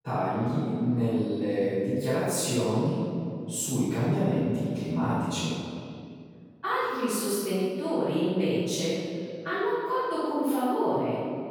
nelle dichiarazioni sui cambiamenti climatici. Altri sostenitori, invece, hanno accolto con favore